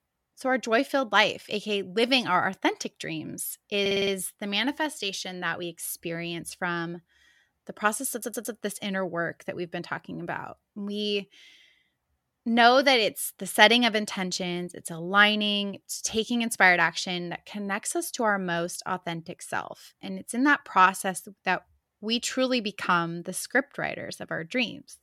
so, our joy filled life, aka living our authentic dreams, is the manifestation that we experience from the process of this inner work that we've been talking about. We know that it's the setting of intentions, it's aligning, it's taking inspired action that connects us to our most authentic self. And it's in that process that we truly become the scriptwriters of our dreams,